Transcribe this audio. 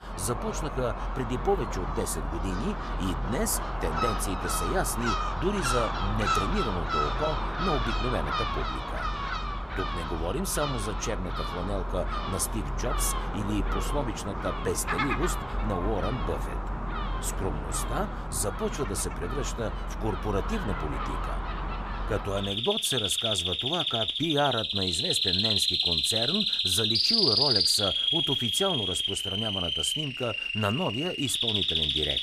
започнаха преди повече от 10 години и днес тенденциите са ясни дори за нетренираното око на обикновената публика. Тук не говорим само за черната фланелка на Стив Джобс или пословичната пестеливост на Уорън Бъфет. Скромността започва да се превръща в корпоративна политика. Като анекдот се разказва това, как пиарът на известен немски концерн заличил Ролекса от официално разпространяваната снимка на новия изпълнителен